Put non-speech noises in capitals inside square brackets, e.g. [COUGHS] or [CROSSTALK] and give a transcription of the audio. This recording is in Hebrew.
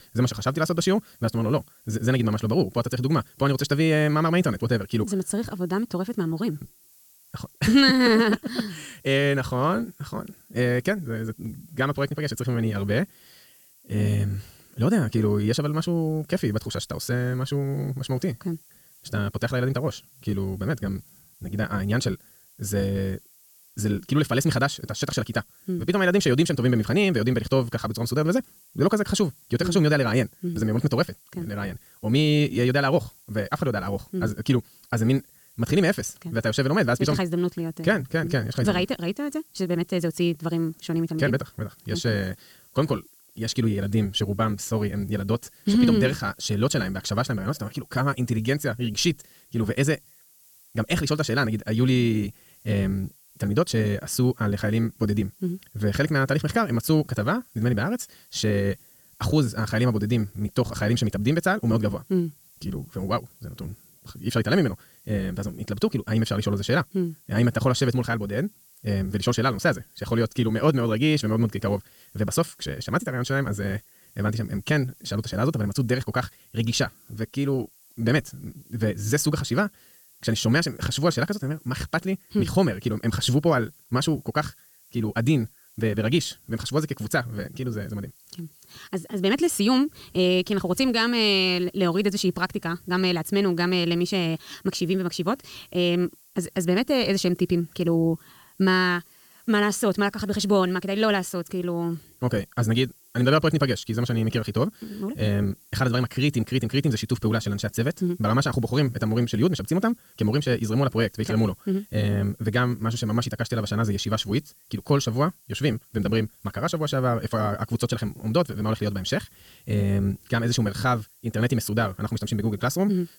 זה מה שחשבתי לעשות בשיעור, ואז אתה אומר לו, לא, זה נגיד ממש לא ברור, פה אתה צריך דוגמה, פה אני רוצה שתביא מאמר באינטרנט, וואטאבר, כאילו... זה מצריך עבודה מטורפת מהמורים. נכון. נכון, נכון. כן, גם הפרויקט ניפגש, הצריך ממני הרבה. לא יודע, כאילו, יש אבל משהו כיפי בתחושה שאתה עושה משהו משמעותי. כן. שאתה פותח לילדים את הראש. כאילו, באמת, גם, נגיד, העניין של... זה... זה כאילו לפלס מחדש את השטח של הכיתה. [אח] ופתאום הילדים שיודעים שהם טובים במבחנים, ויודעים בלכתוב ככה בצורה מסודרת וזה, זה לא כזה חשוב. כי יותר [אח] חשוב מי יודע לראיין, [אח] וזה מיומנות מטורפת [אח] לראיין. [אח] או מי יודע לערוך. ואף אחד לא יודע לארוך, mm. אז כאילו, אז זה מין, מתחילים מאפס, כן. ואתה יושב ולומד, ואז יש פתאום... יש לך הזדמנות להיות... כן, כן, mm. כן, כן, יש לך וראית, הזדמנות. וראית את זה? שבאמת זה הוציא דברים שונים מתלמידים? כן, בטח, בטח. כן. יש, קודם כול, יש כאילו ילדים שרובם, סורי, הם ילדות, שפתאום [COUGHS] דרך השאלות שלהם וההקשבה שלהם ברעיונות, אתה אומר, כאילו, כמה אינטליגנציה רגשית, כאילו, ואיזה... גם איך לשאול את השאלה, נגיד, היו לי... אמ... תלמידות שעשו על חיילים בודדים. Mm-hmm. וחלק מהתהליך מחקר, הם מצאו כתבה, נדמה לי בארץ, שאחוז החיילים הבודדים מתוך החיילים שמתאבדים בצהל הוא מאוד גבוה. Mm-hmm. כאילו, וואו, זה נתון, אי אפשר להתעלם ממנו. ואז הם התלבטו, כאילו, האם אפשר לשאול על זה שאלה? Mm-hmm. האם אתה יכול לשבת מול חייל בודד ולשאול שאלה על הנושא הזה, שיכול להיות כאילו מאוד מאוד רגיש ומאוד מאוד, מאוד קרוב? ובסוף, כששמעתי את הרעיון שלהם, אז uh, הבנתי שהם כן שאלו את השאלה הזאת, אבל הם מצאו דרך כל כך רגישה. וכאילו, באמת, וזה סוג החשיבה, כשאני שומע שהם חשבו על שאלה כזאת, אני אומר, מה אכפת לי מחומר? כאילו, הם חשבו פה על משהו כל כך, כאילו, עדין ו- ורגיש, והם חשבו על זה כקבוצה, וכאילו, זה, זה מדהים. אז, אז באמת לסיום, כי אנחנו רוצים גם להוריד איזושהי פרקטיקה, גם לעצמנו, גם למי שמקשיבים ומקשיבות, אז, אז באמת איזה שהם טיפים, כאילו, מה, מה לעשות, מה לקחת בחשבון, מה כדאי לא לעשות, כאילו... אוקיי, אז נגיד, אני מדבר על פרויקט ניפגש, כי זה מה שאני מכיר הכי טוב. מעולה. אחד הדברים הקריטיים, קריטיים, קריטיים, זה שיתוף פעולה של אנשי הצוות. Mm-hmm. ברמה שאנחנו בוחרים את המורים של יוד, משבצים אותם, כמורים שיזרמו על הפרויקט ויתרמו כן. לו. Mm-hmm. וגם משהו שממש התעקשתי עליו השנה זה ישיבה שבועית. כאילו, כל שבוע יושבים ומדברים מה קרה שבוע שעבר, איפה הקבוצות שלכם עומדות ומה הולך להיות בהמשך. גם איזשהו מרחב אינטרנטי מסודר, אנחנו משתמשים בגוגל קלאסרום, mm-hmm.